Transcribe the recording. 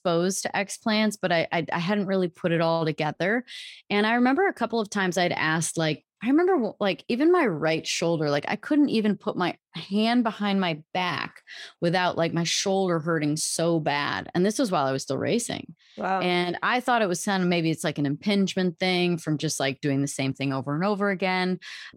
to plants, but I—I I, I hadn't really put it all together. And I remember a couple of times I'd asked, like I remember, like even my right shoulder, like I couldn't even put my hand behind my back without like my shoulder hurting so bad. And this was while I was still racing. Wow. And I thought it was sounding, maybe it's like an impingement thing from just like doing the same thing over and over again.